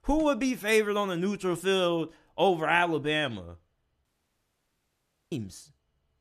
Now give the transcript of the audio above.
who would be favored on a neutral field over alabama teams